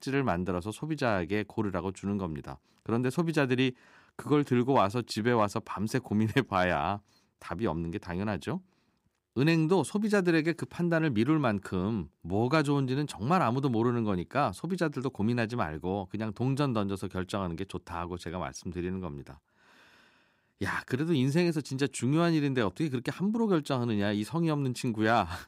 만들어서 소비자에게 고르라고 주는 겁니다. 그런데 소비자들이 그걸 들고 와서 집에 와서 밤새 고민해 봐야 답이 없는 게 당연하죠. 은행도 소비자들에게 그 판단을 미룰 만큼 뭐가 좋은지는 정말 아무도 모르는 거니까 소비자들도 고민하지 말고 그냥 동전 던져서 결정하는 게 좋다고 제가 말씀드리는 겁니다. 야, 그래도 인생에서 진짜 중요한 일인데 어떻게 그렇게 함부로 결정하느냐 이 성의 없는 친구야